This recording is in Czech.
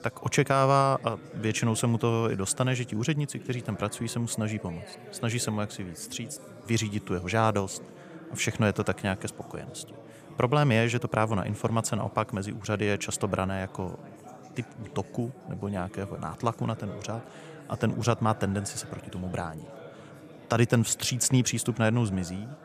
tak očekává a většinou se mu to i dostane, že ti úředníci, kteří tam pracují, se mu snaží pomoct. Snaží se mu jak si víc stříc, vyřídit tu jeho žádost a všechno je to tak nějaké spokojenosti. Problém je, že to právo na informace naopak mezi úřady je často brané jako Typ útoku nebo nějakého nátlaku na ten úřad a ten úřad má tendenci se proti tomu bránit. Tady ten vstřícný přístup najednou zmizí